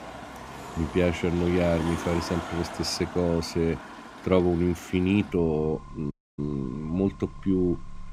mi piace annoiarmi, fare sempre le stesse cose, trovo un infinito mh, molto più